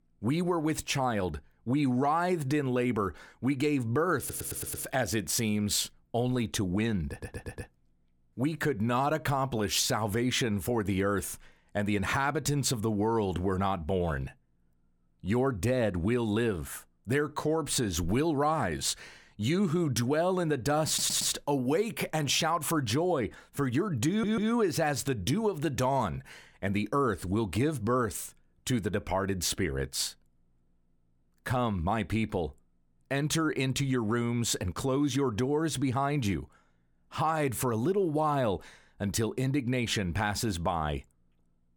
We were with child. We writhed in labor. We gave birth, as it seems, only to wind. We could not accomplish salvation for the earth, and the inhabitants of the world were not born. Your dead will live, their corpses will rise. You who dwell in the dust, awake and shout for joy, for your dew is as the dew of the dawn, and the earth will give birth to the departed spirits. Come, my people, enter into your rooms and close your doors behind you. Hide for a little while until indignation passes by.